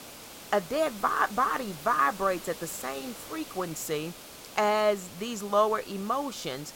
a dead vi- body vibrates at the same frequency as these lower emotions,